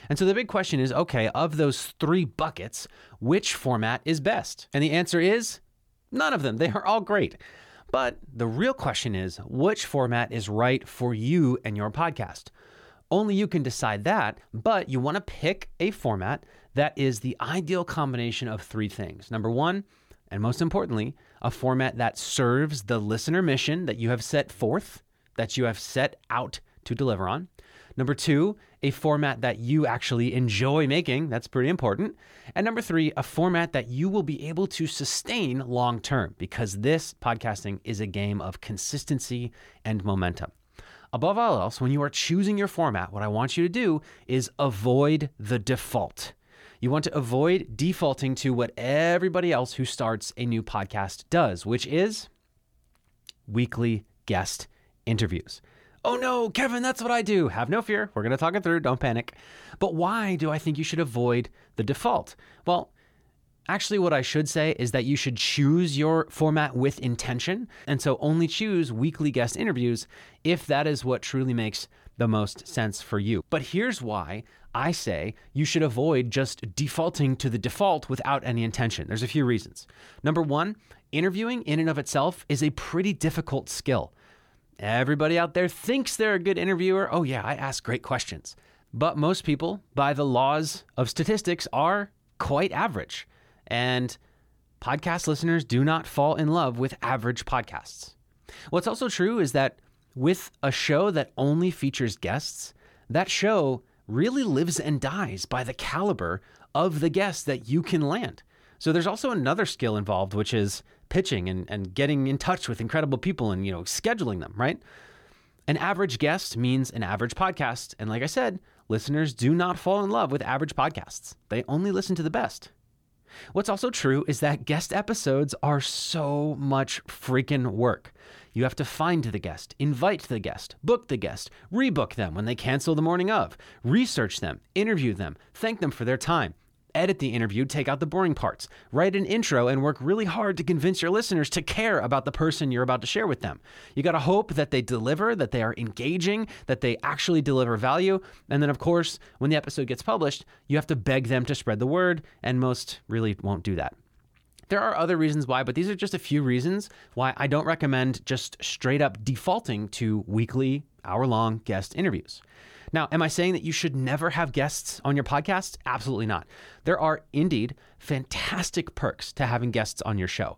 And so the big question is okay, of those three buckets, which format is best? And the answer is none of them. They are all great. But the real question is which format is right for you and your podcast? Only you can decide that, but you wanna pick a format that is the ideal combination of three things. Number one, and most importantly, a format that serves the listener mission that you have set forth, that you have set out. To deliver on. Number two, a format that you actually enjoy making. That's pretty important. And number three, a format that you will be able to sustain long term because this podcasting is a game of consistency and momentum. Above all else, when you are choosing your format, what I want you to do is avoid the default. You want to avoid defaulting to what everybody else who starts a new podcast does, which is weekly guest interviews. Oh no, Kevin, that's what I do. Have no fear. We're gonna talk it through. Don't panic. But why do I think you should avoid the default? Well, actually, what I should say is that you should choose your format with intention. And so only choose weekly guest interviews if that is what truly makes the most sense for you. But here's why I say you should avoid just defaulting to the default without any intention. There's a few reasons. Number one, interviewing in and of itself is a pretty difficult skill. Everybody out there thinks they're a good interviewer. Oh yeah, I ask great questions. But most people, by the laws of statistics, are quite average. And podcast listeners do not fall in love with average podcasts. What's also true is that with a show that only features guests, that show really lives and dies by the caliber of the guests that you can land. So there's also another skill involved, which is pitching and, and getting in touch with incredible people and you know scheduling them, right? An average guest means an average podcast. And like I said, listeners do not fall in love with average podcasts. They only listen to the best. What's also true is that guest episodes are so much freaking work. You have to find the guest, invite the guest, book the guest, rebook them when they cancel the morning of, research them, interview them, thank them for their time. Edit the interview, take out the boring parts, write an intro, and work really hard to convince your listeners to care about the person you're about to share with them. You got to hope that they deliver, that they are engaging, that they actually deliver value. And then, of course, when the episode gets published, you have to beg them to spread the word, and most really won't do that. There are other reasons why, but these are just a few reasons why I don't recommend just straight up defaulting to weekly hour-long guest interviews. Now, am I saying that you should never have guests on your podcast? Absolutely not. There are indeed fantastic perks to having guests on your show.